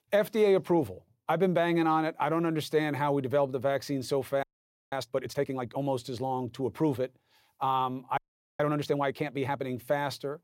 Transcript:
FDA approval. I've been banging on it. I don't understand how we developed the vaccine so fast, but it's taking like almost as long to approve it. Um, I don't understand why it can't be happening faster.